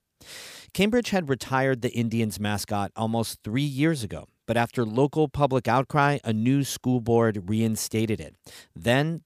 Cambridge had retired the Indians mascot almost three years ago. But after local public outcry, a new school board reinstated it. Then